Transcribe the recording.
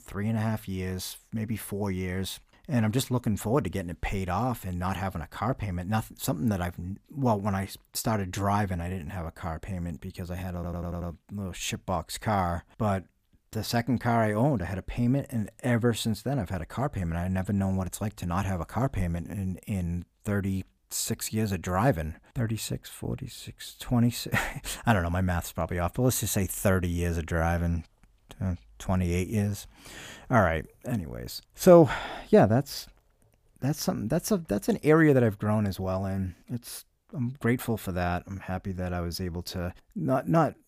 three and a half years, maybe four years. And I'm just looking forward to getting it paid off and not having a car payment. Not something that I've. Well, when I started driving, I didn't have a car payment because I had a little shipbox car. But the second car I owned, I had a payment. And ever since then, I've had a car payment. I've never known what it's like to not have a car payment in in 36 years of driving. 36, 46, 26. I don't know. My math's probably off, but let's just say 30 years of driving, 28 years. All right. Anyways. So, yeah, that's. That's that's a that's an area that I've grown as well in. It's I'm grateful for that. I'm happy that I was able to not not,